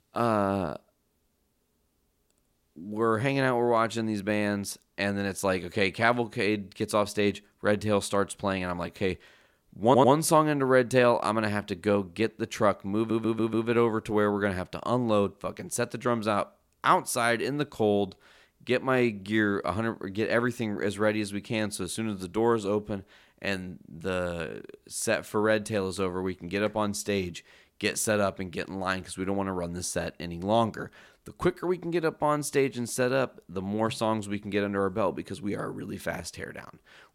uh, we're hanging out. We're watching these bands, and then it's like, okay, Cavalcade gets off stage. Red Tail starts playing, and I'm like, okay, hey, one song into Red Tail, I'm gonna have to go get the truck, move it over to where we're gonna have to unload, fucking set the drums out outside in the cold, get my gear hundred, get everything as ready as we can, so as soon as the doors open and the set for Red Tail is over, we can get up on stage get set up and get in line because we don't want to run this set any longer the quicker we can get up on stage and set up the more songs we can get under our belt because we are a really fast teardown